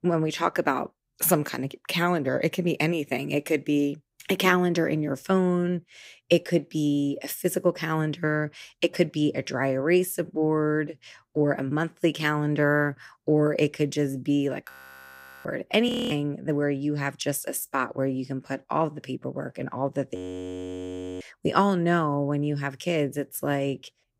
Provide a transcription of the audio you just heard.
when we talk about some kind of calendar, it can be anything. It could be a calendar in your phone it could be a physical calendar it could be a dry erase board or a monthly calendar or it could just be like board anything where you have just a spot where you can put all the paperwork and all the things we all know when you have kids it's like